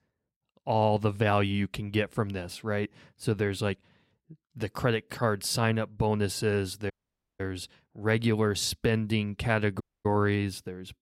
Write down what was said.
all the value you can get from this, right? So there's like the credit card signup bonuses, there's regular spending categories, there's